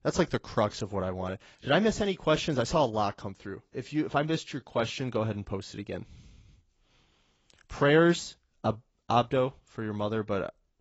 that's like the crux of what I wanted. Did I miss any questions? I saw a lot come through. If, you, if I missed your question, go ahead and post it again. Prayers, ab- Abdo, for your mother, but